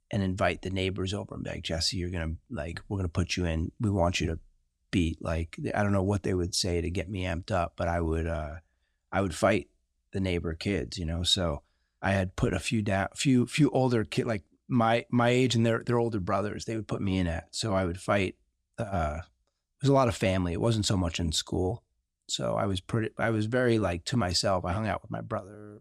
and invite the neighbors over and be like jesse you're gonna like we're gonna put you in we want you to beat like i don't know what they would say to get me amped up but i would uh, i would fight the neighbor kids you know so i had put a few down few few older kid like my my age and their their older brothers they would put me in at so i would fight uh it was a lot of family it wasn't so much in school so I was pretty I was very like to myself I hung out with my brother,